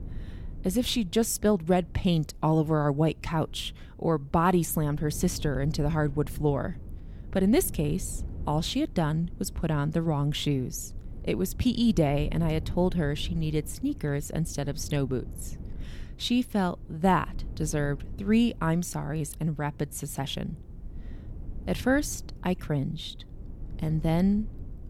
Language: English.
as if she'd just spilled red paint all over our white couch or body slammed her sister into the hardwood floor but in this case all she had done was put on the wrong shoes it was p e day and i had told her she needed sneakers instead of snow boots she felt that deserved three i'm sorries in rapid succession at first i cringed. And then